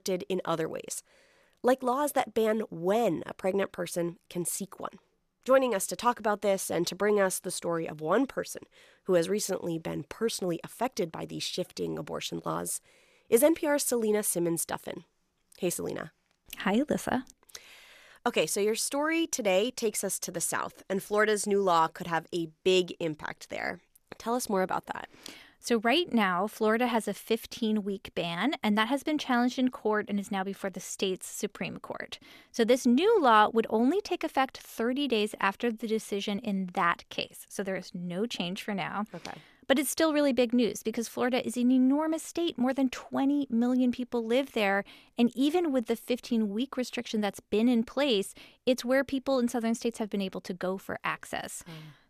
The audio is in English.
in other ways, like laws that ban when a pregnant person can seek one. Joining us to talk about this and to bring us the story of one person who has recently been personally affected by these shifting abortion laws is NPR's Selena Simmons Duffin. Hey, Selena. Hi, Alyssa. Okay, so your story today takes us to the South, and Florida's new law could have a big impact there. Tell us more about that. So, right now, Florida has a 15 week ban, and that has been challenged in court and is now before the state's Supreme Court. So, this new law would only take effect 30 days after the decision in that case. So, there is no change for now. Okay but it's still really big news because Florida is an enormous state more than 20 million people live there and even with the 15 week restriction that's been in place it's where people in southern states have been able to go for access mm.